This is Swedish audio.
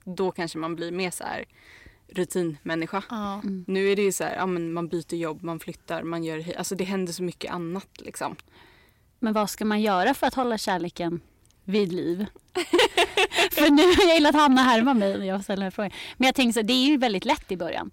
Då kanske man blir mer såhär rutinmänniska. Ja. Mm. Nu är det ju såhär ja, man byter jobb, man flyttar, man gör, alltså det händer så mycket annat liksom. Men vad ska man göra för att hålla kärleken vid liv? för nu är jag att Hanna härma mig när jag ställer här frågor. Men jag tänker såhär, det är ju väldigt lätt i början.